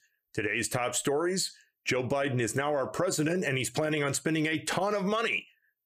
Today's top stories Joe Biden is now our president and he's planning on spending a ton of money.